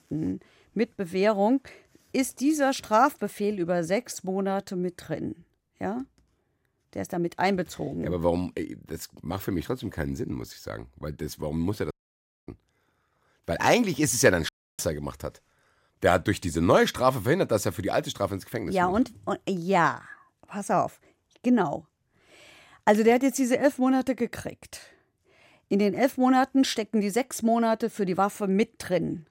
mit Bewährung ist dieser Strafbefehl über sechs Monate mit drin. Ja? Der ist damit einbezogen. Aber warum? Das macht für mich trotzdem keinen Sinn, muss ich sagen. Weil das, warum muss er das antreten? Weil eigentlich ist es ja dann schlau, was er gemacht hat. Der hat durch diese neue Strafe verhindert, dass er für die alte Strafe ins Gefängnis geht. Ja, und, und? Ja, pass auf. Genau. Also, der hat jetzt diese elf Monate gekriegt. In den elf Monaten stecken die sechs Monate für die Waffe mit drin.